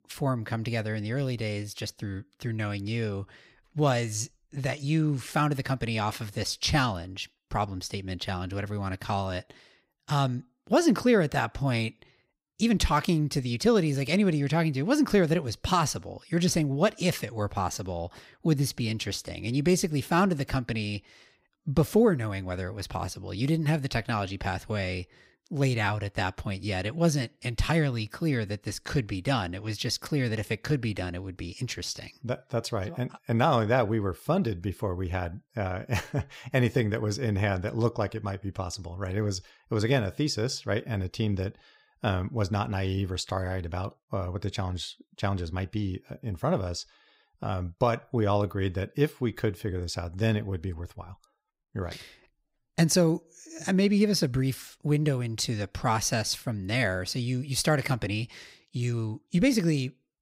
Forum come together in the early days just through through knowing you was that you founded the company off of this challenge, problem statement challenge, whatever you want to call it. Um wasn't clear at that point, even talking to the utilities, like anybody you were talking to, it wasn't clear that it was possible. You're just saying, what if it were possible? Would this be interesting? And you basically founded the company before knowing whether it was possible. You didn't have the technology pathway laid out at that point yet it wasn't entirely clear that this could be done it was just clear that if it could be done it would be interesting that, that's right so, and uh, and not only that we were funded before we had uh, anything that was in hand that looked like it might be possible right it was it was again a thesis right and a team that um, was not naive or star-eyed about uh, what the challenge, challenges might be uh, in front of us um, but we all agreed that if we could figure this out then it would be worthwhile you're right and so maybe give us a brief window into the process from there. So you, you start a company, you, you basically,